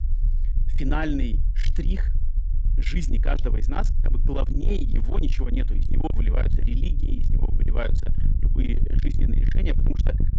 финальный штрих жизни каждого из нас, как бы главнее его ничего нету, из него выливаются религии, из него выливаются любые жизненные решения, потому что